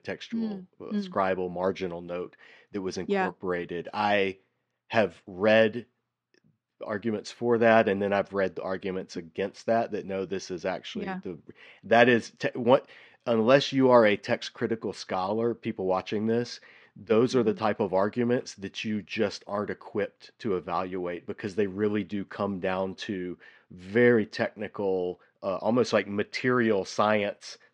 textual mm-hmm. uh, scribal marginal note that was incorporated. Yeah. I. Have read arguments for that, and then I've read the arguments against that. That know this is actually yeah. the that is te- what unless you are a text critical scholar. People watching this, those are the type of arguments that you just aren't equipped to evaluate because they really do come down to very technical, uh, almost like material science